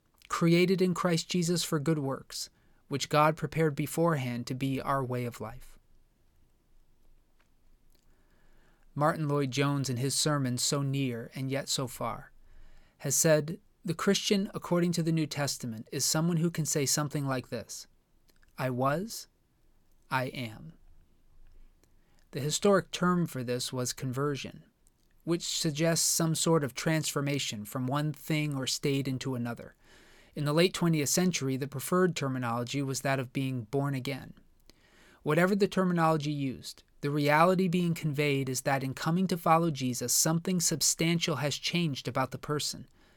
Created in Christ Jesus for good works, which God prepared beforehand to be our way of life. Martin Lloyd Jones, in his sermon, So Near and Yet So Far, has said, The Christian, according to the New Testament, is someone who can say something like this I was, I am. The historic term for this was conversion, which suggests some sort of transformation from one thing or state into another. In the late 20th century, the preferred terminology was that of being born again. Whatever the terminology used, the reality being conveyed is that in coming to follow Jesus, something substantial has changed about the person